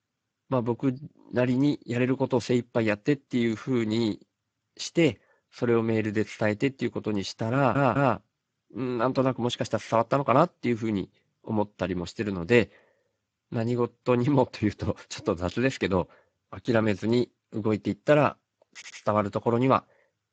まあ僕なりにやれることを精一杯やってっていうふうにして、それをメールで伝えてっていうことにしたら、なんとなくもしかしたら伝わったのかなっていうふうに思ったりもしてるので、何事にもというとちょっと雑ですけど、諦めずに動いていったら伝わるところには